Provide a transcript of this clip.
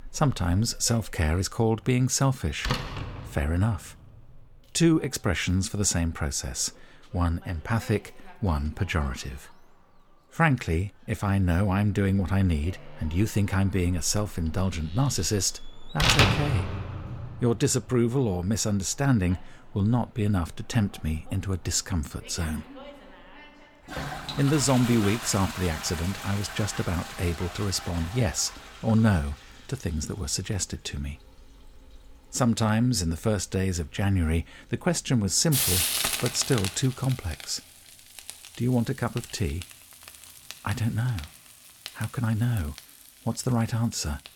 Sometimes self-care is called being selfish. Fair enough. Two expressions for the same process, one empathic, one pejorative. Frankly, if I know I'm doing what I need and you think I'm being a self-indulgent narcissist, that's okay. Your disapproval or misunderstanding will not be enough to tempt me into a discomfort zone. In the zombie weeks after the accident, I was just about able to respond yes or no. To things that were suggested to me. Sometimes, in the first days of January, the question was simple but still too complex Do you want a cup of tea? I don't know. How can I know? What's the right answer?